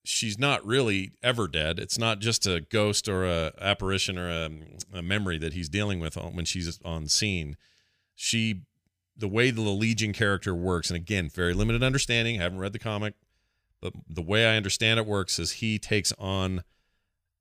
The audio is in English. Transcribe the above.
she's not really ever dead. It's not just a ghost or a apparition or a, a memory that he's dealing with when she's on scene. She, the way the Legion character works, and again, very limited understanding. I haven't read the comic, but the way I understand it works is he takes on